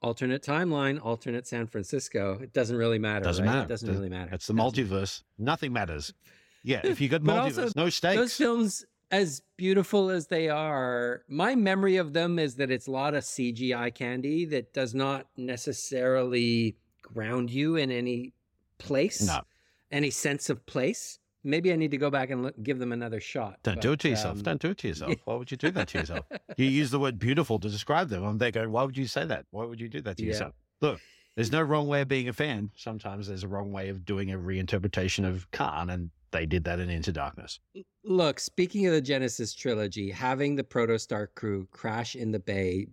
alternate timeline, alternate San Francisco. It doesn't really matter. Doesn't right? matter. It Doesn't it, really matter. It's the it multiverse. Matter. Nothing matters. Yeah, if you got multiverse, also, no stakes. Those films. As beautiful as they are, my memory of them is that it's a lot of CGI candy that does not necessarily ground you in any place, no. any sense of place. Maybe I need to go back and look, give them another shot. Don't but, do it to yourself. Um, Don't do it to yourself. Why would you do that to yourself? you use the word beautiful to describe them. And they go, Why would you say that? Why would you do that to yeah. yourself? Look. There's no wrong way of being a fan. Sometimes there's a wrong way of doing a reinterpretation of Khan, and they did that in Into Darkness. Look, speaking of the Genesis trilogy, having the Proto Star crew crash in the bay